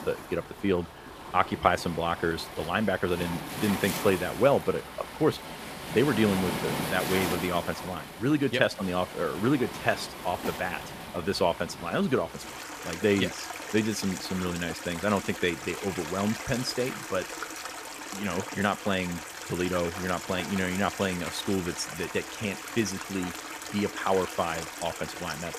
the get up the field, occupy some blockers. The linebackers I didn't didn't think play that well, but of course. They were dealing with the, that wave of the offensive line. Really good yep. test on the off, or really good test off the bat of this offensive line. That was a good offensive line. Like they, yes. they did some some really nice things. I don't think they they overwhelmed Penn State, but you know you're not playing Toledo. You're not playing. You know you're not playing a school that's that that can't physically be a power five offensive line. That